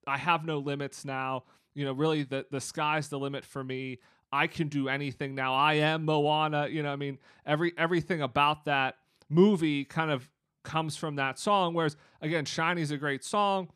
I have no limits now. You know, really the, the sky's the limit for me. I can do anything now. I am Moana. You know, I mean, every everything about that movie kind of comes from that song. Whereas again, Shiny's a great song,